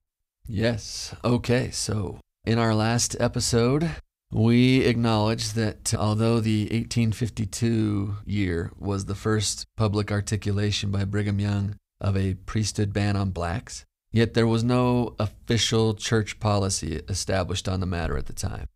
yes okay so in our last episode we acknowledge that although the 1852 year was the first public articulation by Brigham Young of a priesthood ban on blacks, yet there was no official church policy established on the matter at the time.